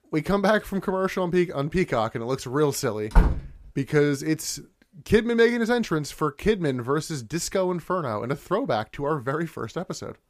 We come back from commercial on, Pe- on Peacock, and it looks real silly because it's Kidman making his entrance for Kidman versus Disco Inferno and in a throwback to our very first episode.